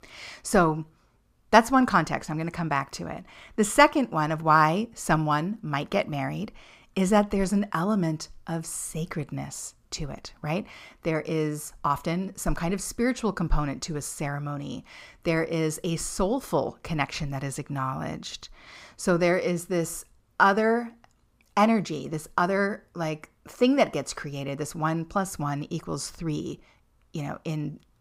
so that's one context i'm going to come back to it the second one of why someone might get married is that there's an element of sacredness to it right there is often some kind of spiritual component to a ceremony there is a soulful connection that is acknowledged so there is this other energy this other like thing that gets created this one plus one equals three you know in